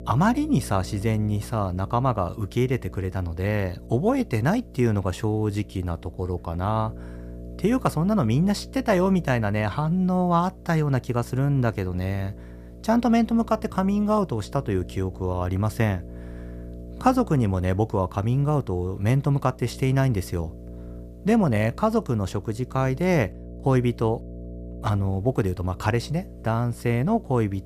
あまりにさ、自然にさ、仲間が受け入れてくれたので、覚えてないっていうのが正直なところかな。っていうか、そんなのみんな知ってたよみたいなね、反応はあったような気がするんだけどね。ちゃんと面と向かってカミングアウトをしたという記憶はありません。家族にもね、僕はカミングアウトを面と向かってしていないんですよ。でもね、家族の食事会で恋人、あの、僕で言うと、まあ、彼氏ね、男性の恋人